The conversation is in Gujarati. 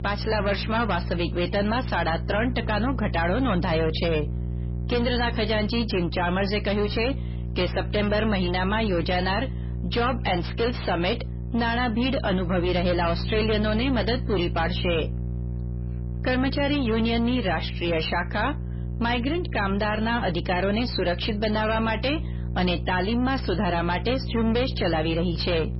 પાછલા વર્ષમાં વાસ્તવિક વેતનમાં સાડા ત્રણ ટકાનો ઘટાડો નોંધાયો છે કેન્દ્રના ખજાંચી જીમ ચાર્મર્સે કહ્યું છે કે સપ્ટેમ્બર મહિનામાં યોજાનાર જોબ એન્ડ સ્કીલ્સ સમિટ નાણાં ભીડ અનુભવી રહેલા ઓસ્ટ્રેલિયનોને મદદ પૂરી પાડશે કર્મચારી યુનિયનની રાષ્ટ્રીય શાખા માઇગ્રન્ટ કામદારના અધિકારોને સુરક્ષિત બનાવવા માટે અને તાલીમમાં સુધારા માટે ઝુંબેશ ચલાવી રહી છે